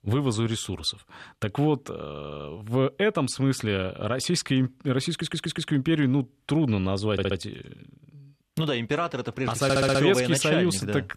вывозу ресурсов. Так вот, в этом смысле Российской... Российскую империю ну, трудно назвать ну да, император это прежде а всего. А Советский Союз да. так,